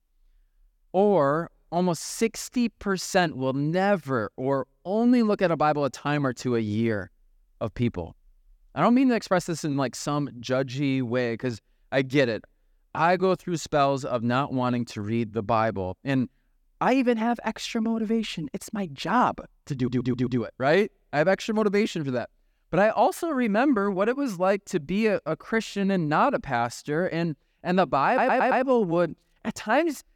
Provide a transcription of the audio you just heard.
Or almost 60% will never or only look at a Bible a time or two a year of people. I don't mean to express this in like some judgy way because I get it. I go through spells of not wanting to read the Bible. And I even have extra motivation. It's my job to do it, right? I have extra motivation for that. But I also remember what it was like to be a, a Christian and not a pastor. And, and the Bible would, at times